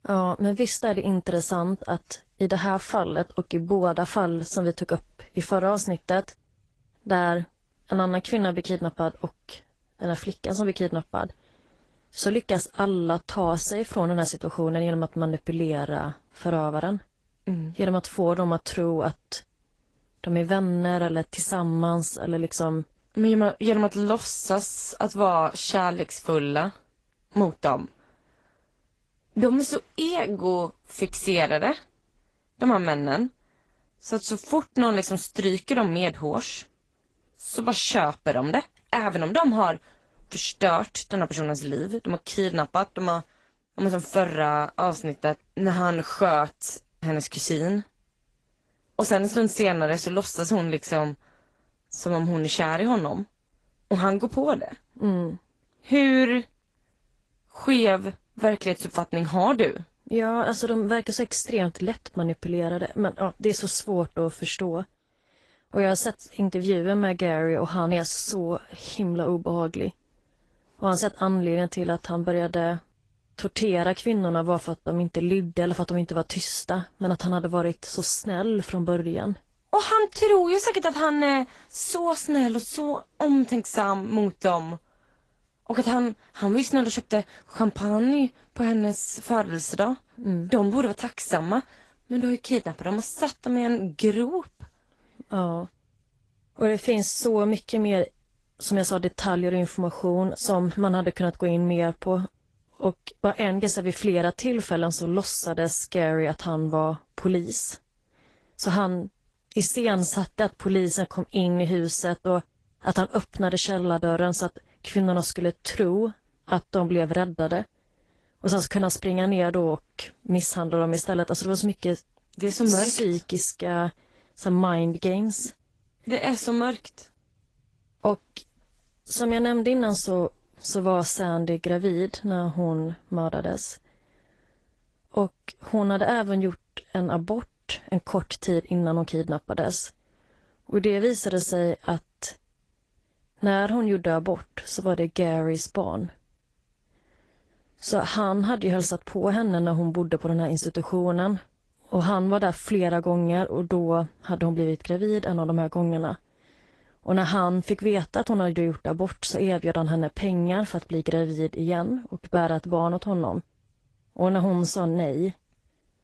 Ja, men visst är det intressant att i det här fallet och i båda fall som vi tog upp i förra avsnittet där en annan kvinna blir kidnappad och den här flickan som blir kidnappad så lyckas alla ta sig från den här situationen genom att manipulera förövaren. Mm. Genom att få dem att tro att de är vänner eller tillsammans. Eller liksom... Men genom, att, genom att låtsas att vara kärleksfulla mot dem. De är så egofixerade, de här männen. Så att så fort någon liksom stryker dem med hårs så bara köper de det. Även om de har förstört den här personens liv. De har kidnappat... De har, de har som förra avsnittet, när han sköt hennes kusin. Och sen en stund senare så låtsas hon liksom som om hon är kär i honom. Och han går på det. Mm. Hur skev verklighetsuppfattning har du? Ja, alltså de verkar så extremt lätt manipulerade. Men ja, det är så svårt att förstå. Och jag har sett intervjuer med Gary och han är så himla obehaglig. Och han har sett anledningen till att han började tortera kvinnorna var för att de inte lydde eller för att de inte var tysta. Men att han hade varit så snäll från början. Och han tror ju säkert att han är så snäll och så omtänksam mot dem. Och att han, han var ju snäll och köpte champagne på hennes födelsedag. Mm. De borde vara tacksamma. Men du har ju kidnappat dem och satt dem i en grop. Ja. Och det finns så mycket mer som jag sa, detaljer och information som man hade kunnat gå in mer på. Och bara Vid flera tillfällen så låtsades Scary att han var polis. Så Han iscensatte att polisen kom in i huset och att han öppnade källardörren så att kvinnorna skulle tro att de blev räddade. Och sen kunde han springa ner då och misshandla dem. istället. Alltså det var så mycket det så psykiska mind games. Det är så mörkt. Och som jag nämnde innan... så så var Sandy gravid när hon mördades. Och Hon hade även gjort en abort en kort tid innan hon kidnappades. Och Det visade sig att när hon gjorde abort så var det Garys barn. Så Han hade ju hälsat på henne när hon bodde på den här institutionen. Och Han var där flera gånger och då hade hon blivit gravid en av de här gångerna. Och När han fick veta att hon hade gjort abort så erbjöd han henne pengar för att bli gravid igen och bära ett barn åt honom. Och När hon sa nej